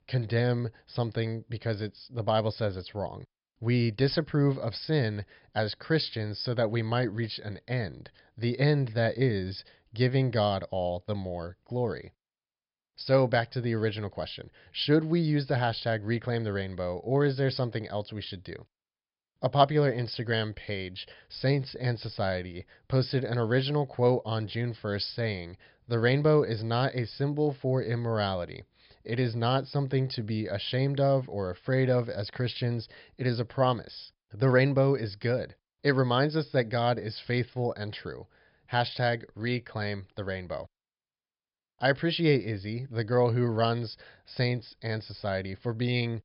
condemn something because it's, the Bible says it's wrong. We disapprove of sin as Christians so that we might reach an end, the end that is giving God all the more glory so back to the original question should we use the hashtag reclaim the rainbow or is there something else we should do a popular instagram page saints and society posted an original quote on june 1st saying the rainbow is not a symbol for immorality it is not something to be ashamed of or afraid of as christians it is a promise the rainbow is good it reminds us that god is faithful and true hashtag reclaim the rainbow I appreciate Izzy, the girl who runs Saints and Society, for being